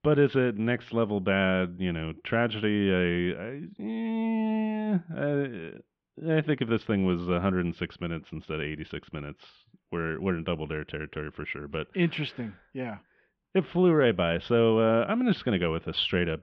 But is it next level bad, you know, tragedy? I I yeah, I I think if this thing was 106 minutes instead of 86 minutes, we're we're in double dare territory for sure. But interesting, yeah, it flew right by. So uh, I'm just going to go with a straight up